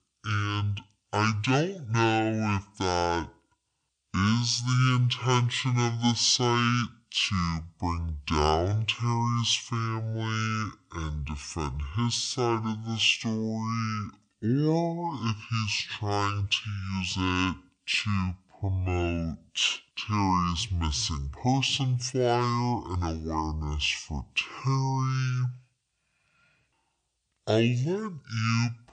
and i don't know if that is the intention of the site to bring down terry's family and defend his side of the story or if he's trying to use it to promote terry's missing person flyer and awareness for terry i'll let you